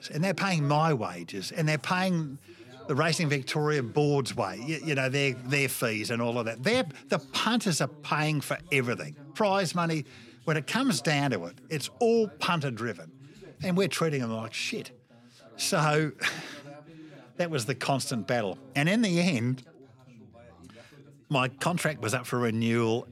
and they're paying my wages, and they're paying the Racing Victoria board's way. You, you know their their fees and all of that. They're, the punters are paying for everything, prize money. When it comes down to it, it's all punter driven, and we're treating them like shit. So that was the constant battle. And in the end, my contract was up for renewal,